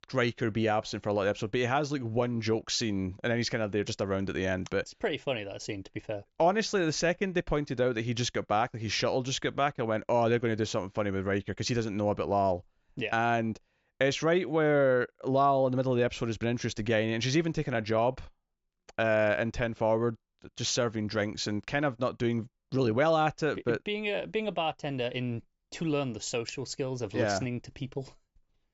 Riker be absent for a lot of the episodes, but he has like one joke scene and then he's kinda of there just around at the end. But it's pretty funny that scene, to be fair. Honestly, the second they pointed out that he just got back, like his shuttle just got back, I went, Oh, they're gonna do something funny with Riker because he doesn't know about Lal. Yeah. And it's right where Lal in the middle of the episode has been interested again and she's even taken a job uh in ten forward, just serving drinks and kind of not doing really well at it. Be- but Being a being a bartender in to learn the social skills of yeah. listening to people